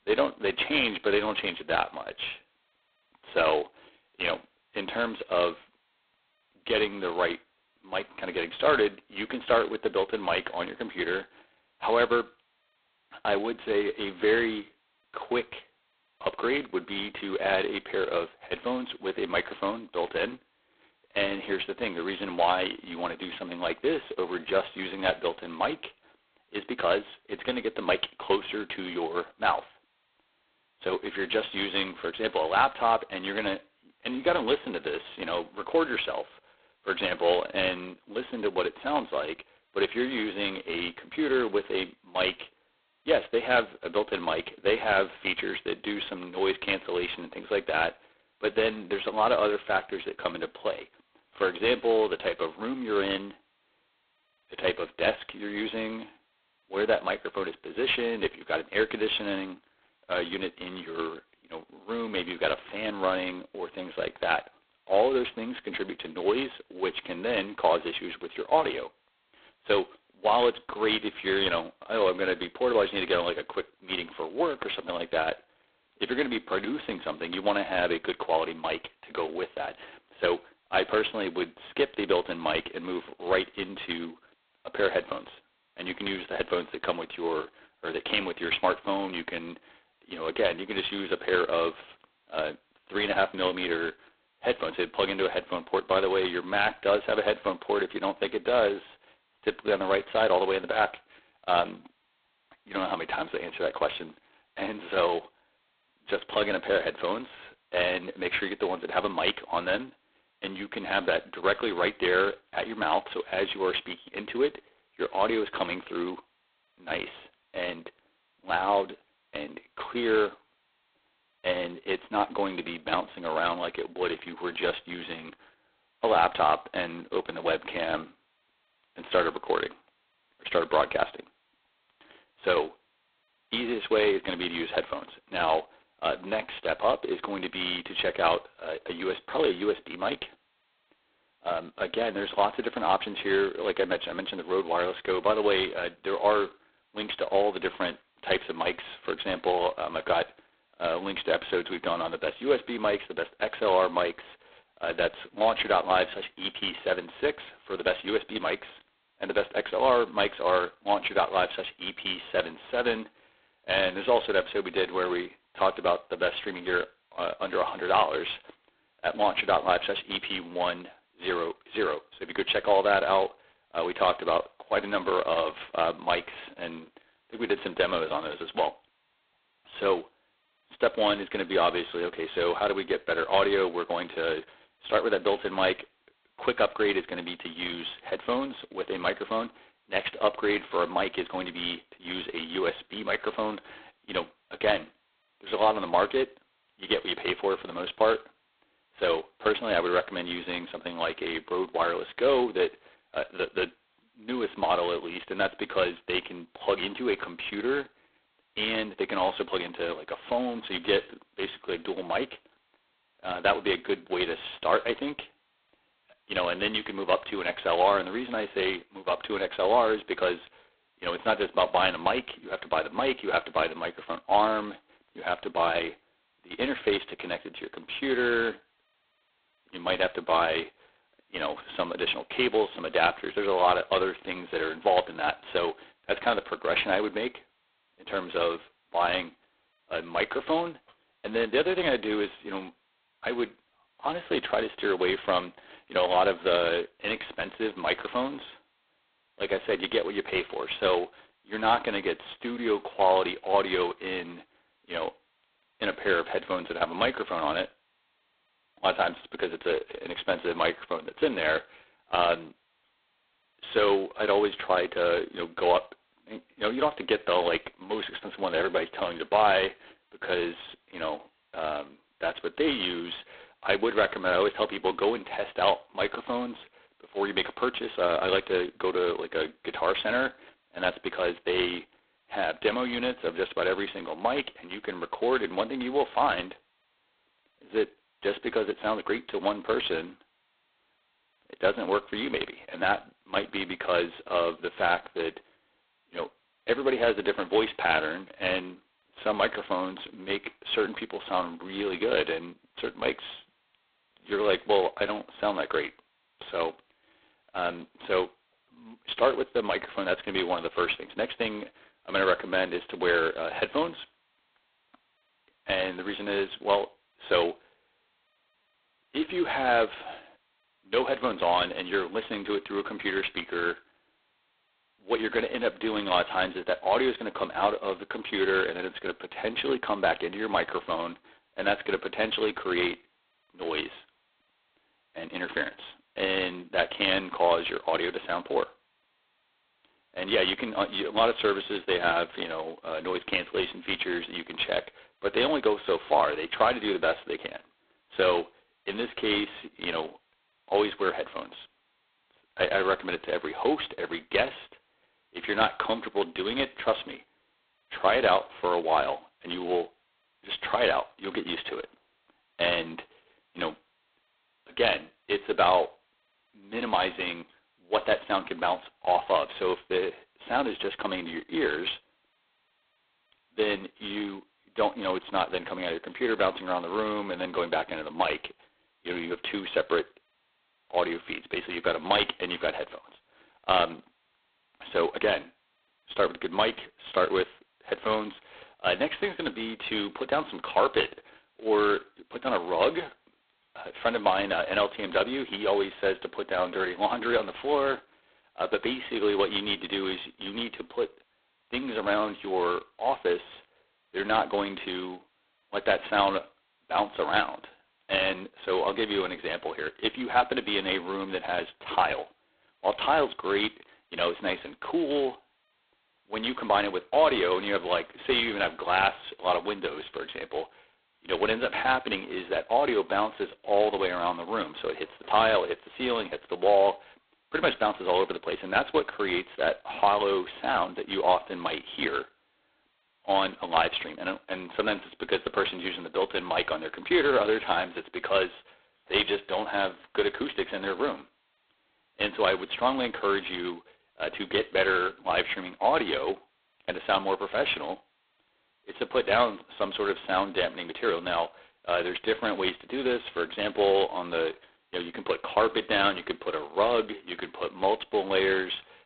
they don't they change, but they don't change it that much. So, you know, in terms of getting the right mic kind of getting started, you can start with the built-in mic on your computer. However, I would say a very quick upgrade would be to add a pair of headphones with a microphone built in. And here's the thing, the reason why you want to do something like this over just using that built-in mic is because it's going to get the mic closer to your mouth. So if you're just using for example a laptop and you're going to and you got to listen to this, you know, record yourself, for example, and listen to what it sounds like, but if you're using a computer with a mic Yes, they have a built-in mic. They have features that do some noise cancellation and things like that. But then there's a lot of other factors that come into play. For example, the type of room you're in, the type of desk you're using, where that microphone is positioned. If you've got an air conditioning uh, unit in your you know, room, maybe you've got a fan running or things like that. All of those things contribute to noise, which can then cause issues with your audio. So, while it's great if you're, you know, oh, I'm going to be portable, I just need to get on like a quick meeting for work or something like that. If you're going to be producing something, you want to have a good quality mic to go with that. So, I personally would skip the built in mic and move right into a pair of headphones. And you can use the headphones that come with your, or that came with your smartphone. You can, you know, again, you can just use a pair of uh, three and a half millimeter headphones. They plug into a headphone port. By the way, your Mac does have a headphone port. If you don't think it does, it's typically on the right side, all the way in the back. Um, you don't know how many times I answer that question. And so just plug in a pair of headphones and make sure you get the ones that have a mic on them. And you can have that directly right there at your mouth. So as you are speaking into it, your audio is coming through nice and loud and clear. And it's not going to be bouncing around like it would if you were just using a laptop and open the webcam. And started recording or started broadcasting. So, easiest way is going to be to use headphones. Now, uh, next step up is going to be to check out uh, a US, probably a USB mic. Um, again, there's lots of different options here. Like I mentioned, I mentioned the Rode Wireless Go. By the way, uh, there are links to all the different types of mics. For example, um, I've got uh, links to episodes we've done on the best USB mics, the best XLR mics. Uh, that's launcher.live slash EP76 for the best USB mics and the best XLR mics are launcher.live slash EP77. And there's also an episode we did where we talked about the best streaming gear uh, under a hundred dollars at launcher.live slash EP100. So if you could check all that out, uh, we talked about quite a number of uh, mics and I think we did some demos on those as well. So step one is going to be obviously, okay, so how do we get better audio? We're going to Start with a built-in mic. Quick upgrade is going to be to use headphones with a microphone. Next upgrade for a mic is going to be to use a USB microphone. You know, again, there's a lot on the market. You get what you pay for for the most part. So personally, I would recommend using something like a Rode Wireless Go, that uh, the, the newest model at least, and that's because they can plug into a computer and they can also plug into like a phone. So you get basically a dual mic. Uh, that would be a good way to start i think you know and then you can move up to an xlr and the reason i say move up to an xlr is because you know it's not just about buying a mic you have to buy the mic you have to buy the microphone arm you have to buy the interface to connect it to your computer you might have to buy you know some additional cables some adapters there's a lot of other things that are involved in that so that's kind of the progression i would make in terms of buying a microphone and then the other thing i do is you know I would honestly try to steer away from, you know, a lot of the inexpensive microphones. Like I said, you get what you pay for. So you're not going to get studio quality audio in, you know, in a pair of headphones that have a microphone on it. A lot of times it's because it's a, an expensive microphone that's in there. Um, so I'd always try to, you know, go up, you know, you don't have to get the like most expensive one that everybody's telling you to buy because, you know, um, that's what they use i would recommend i always tell people go and test out microphones before you make a purchase uh, i like to go to like a guitar center and that's because they have demo units of just about every single mic and you can record and one thing you will find is that just because it sounds great to one person it doesn't work for you maybe and that might be because of the fact that you know everybody has a different voice pattern and some microphones make certain people sound really good, and certain mics, you're like, Well, I don't sound that great. So, um, so start with the microphone. That's going to be one of the first things. Next thing I'm going to recommend is to wear uh, headphones. And the reason is well, so if you have no headphones on and you're listening to it through a computer speaker what you're going to end up doing a lot of times is that audio is going to come out of the computer and then it's going to potentially come back into your microphone and that's going to potentially create noise and interference and that can cause your audio to sound poor. and yeah you can a lot of services they have you know uh, noise cancellation features that you can check but they only go so far they try to do the best they can so in this case you know always wear headphones it's, I, I recommend it to every host every guest. If you're not comfortable doing it, trust me. Try it out for a while and you will just try it out. You'll get used to it. And you know, again, it's about minimizing what that sound can bounce off of. So if the sound is just coming into your ears, then you don't, you know, it's not then coming out of your computer bouncing around the room and then going back into the mic. You know, you have two separate audio feeds. Basically, you've got a mic and you've got headphones. Um so again, start with a good mic, start with headphones. Uh, next thing is going to be to put down some carpet or put down a rug. A friend of mine, an uh, LTMW, he always says to put down dirty laundry on the floor. Uh, but basically what you need to do is you need to put things around your office. They're not going to let that sound bounce around. And so I'll give you an example here. If you happen to be in a room that has tile, while tile's great, you know, it's nice and cool when you combine it with audio and you have like, say, you even have glass, a lot of windows, for example. you know, what ends up happening is that audio bounces all the way around the room. so it hits the tile, it hits the ceiling, it hits the wall, pretty much bounces all over the place. and that's what creates that hollow sound that you often might hear on a live stream. And, and sometimes it's because the person's using the built-in mic on their computer. other times it's because they just don't have good acoustics in their room. and so i would strongly encourage you, uh, to get better live streaming audio and to sound more professional it's to put down some sort of sound dampening material now uh, there's different ways to do this for example on the you know you can put carpet down you can put a rug you can put multiple layers